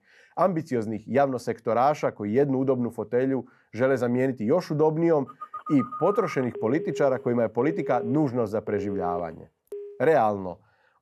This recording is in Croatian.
ambicioznih javnosektoraša koji jednu udobnu fotelju žele zamijeniti još udobnijom i potrošenih političara kojima je politika nužno za preživljavanje. Realno,